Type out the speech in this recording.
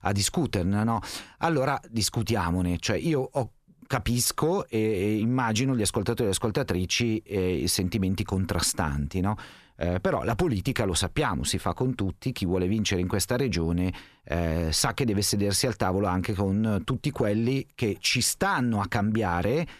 a discuterne, no? allora discutiamone, cioè, io ho, capisco e, e immagino gli ascoltatori e le ascoltatrici i eh, sentimenti contrastanti, no? eh, però la politica lo sappiamo, si fa con tutti, chi vuole vincere in questa regione... Eh, sa che deve sedersi al tavolo anche con tutti quelli che ci stanno a cambiare